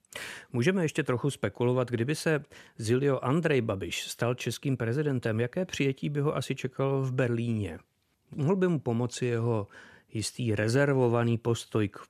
Můžeme ještě trochu spekulovat, kdyby se Zilio Andrej Babiš stal českým prezidentem, jaké přijetí by ho asi čekalo v Berlíně? Mohl by mu pomoci jeho jistý rezervovaný postoj k